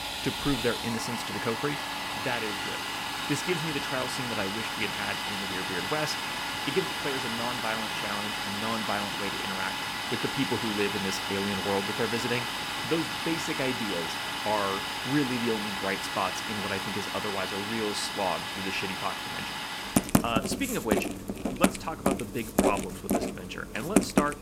to prove their innocence to the Kokri—that is good. This gives me the trial scene that I wished we had had in the Weird Weird West. It gives the players a nonviolent challenge, a nonviolent way to interact with the people who live in this alien world that they're visiting. Those basic ideas are really the only bright spots in what I think is otherwise a real slog through the shitty pocket dimension. Uh, speaking of which let's talk about the big problems with this adventure and let's start